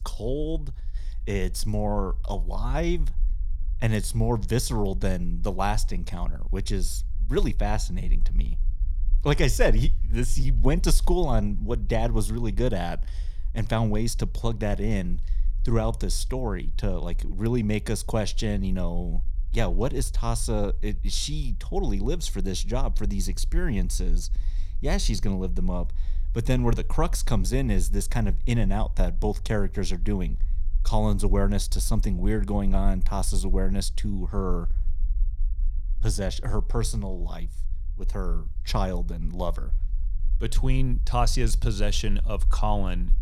cold it's more alive, and it's more visceral than the last encounter, which is really fascinating to me. Like I said, he, this, he went to school on what Dad was really good at, and found ways to plug that in throughout this story to like really make us question. You know, yeah, what is Tasa? She totally lives for this job for these experiences. Yeah, she's gonna live them up. But then where the crux comes in is this kind of in and out that both characters are doing. Colin's awareness to something weird going on, Tasha's awareness to her possession her personal life with her child and lover. Between Tasia's possession of Colin